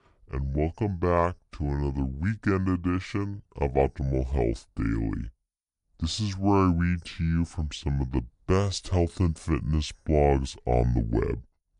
and welcome back to another weekend edition of Optimal Health Daily. This is where I read to you from some of the best health and fitness blogs on the web,